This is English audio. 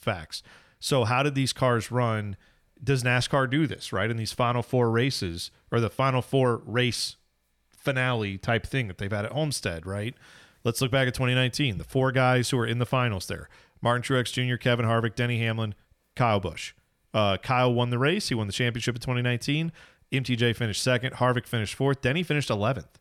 facts so how did these cars run does nascar do this right in these final four races or the final four race finale type thing that they've had at homestead right let's look back at 2019 the four guys who were in the finals there Martin Truex Jr., Kevin Harvick, Denny Hamlin, Kyle Busch. Uh, Kyle won the race. He won the championship in 2019. MTJ finished second. Harvick finished fourth. Denny finished 11th.